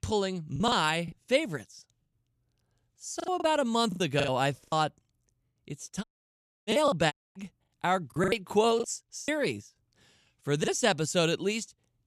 pulling my favorites. So about a month ago, I thought it's time mailbag our great quotes series. For this episode, at least,